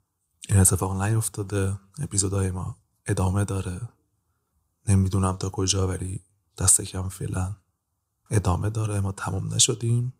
این اتفاق نیفتاده اپیزودهای ما ادامه داره نمیدونم تا کجا ولی دست کم فعلا ادامه داره ما تموم نشدیم